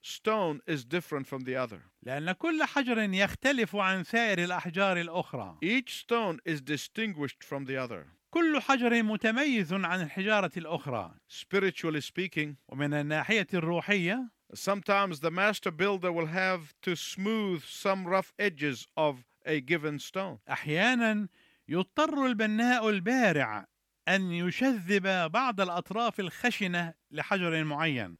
stone is different from the other. لأن كل حجر يختلف عن سائر الأحجار الأخرى. Each stone is distinguished from the other. كل حجر متميز عن الحجارة الأخرى speaking, ومن الناحية الروحية sometimes the master builder will have to smooth some rough edges of a given stone أحيانا يضطر البناء البارع أن يشذب بعض الأطراف الخشنة لحجر معين